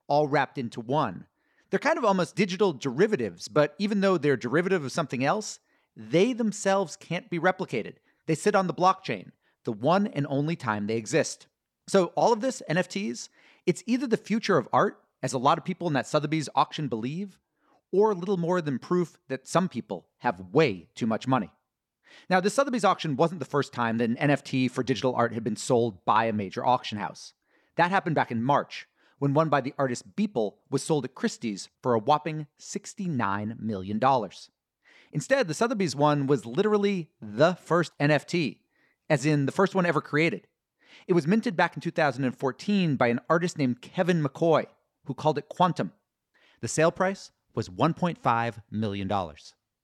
all wrapped into one. They're kind of almost digital derivatives, but even though they're derivative of something else, they themselves can't be replicated. They sit on the blockchain, the one and only time they exist. So all of this, NFTs, it's either the future of art, as a lot of people in that Sotheby's auction believe, or a little more than proof that some people have way too much money. Now, the Sotheby's auction wasn't the first time that an NFT for digital art had been sold by a major auction house. That happened back in March, when one by the artist Beeple was sold at Christie's for a whopping $69 million. Instead, the Sotheby's one was literally the first NFT, as in the first one ever created. It was minted back in 2014 by an artist named Kevin McCoy, who called it Quantum. The sale price was $1.5 million